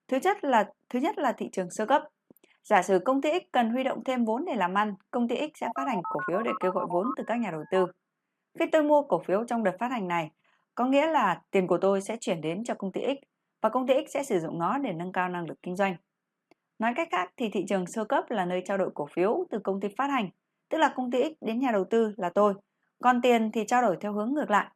thứ nhất, là, thứ nhất là thị trường sơ cấp giả sử công ty x cần huy động thêm vốn để làm ăn công ty x sẽ phát hành cổ phiếu để kêu gọi vốn từ các nhà đầu tư khi tôi mua cổ phiếu trong đợt phát hành này có nghĩa là tiền của tôi sẽ chuyển đến cho công ty x và công ty X sẽ sử dụng nó để nâng cao năng lực kinh doanh. Nói cách khác thì thị trường sơ cấp là nơi trao đổi cổ phiếu từ công ty phát hành, tức là công ty X đến nhà đầu tư là tôi. Còn tiền thì trao đổi theo hướng ngược lại.